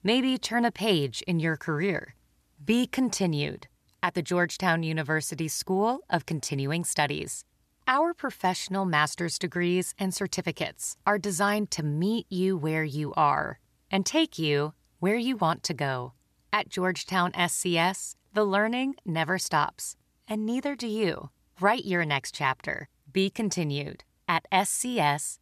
Maybe turn a page in your career? Be continued at the Georgetown University School of Continuing Studies. Our professional master's degrees and certificates are designed to meet you where you are and take you where you want to go. At Georgetown SCS, the learning never stops, and neither do you. Write your next chapter. Be continued at